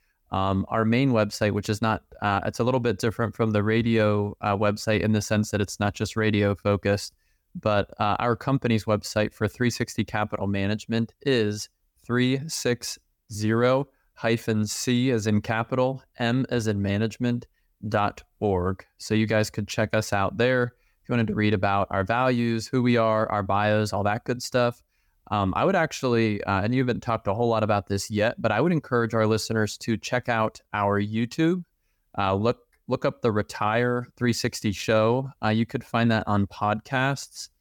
Our main website, which is not, uh, it's a little bit different from the radio uh, website in the sense that it's not just radio focused. But uh, our company's website for 360 Capital Management is 360 C as in capital, M as in management.org. So you guys could check us out there if you wanted to read about our values, who we are, our bios, all that good stuff. Um, I would actually, uh, and you haven't talked a whole lot about this yet, but I would encourage our listeners to check out our YouTube. Uh, look, Look up the Retire 360 show. Uh, you could find that on podcasts.